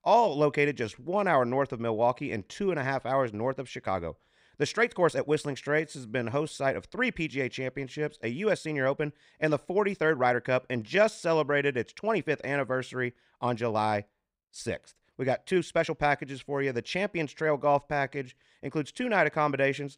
all located just one hour north of Milwaukee and two and a half hours north of Chicago. The Straits course at Whistling Straits has been host site of three PGA championships, a U.S. Senior Open, and the 43rd Ryder Cup, and just celebrated its 25th anniversary on July 6th. We got two special packages for you. The Champions Trail Golf Package includes two night accommodations,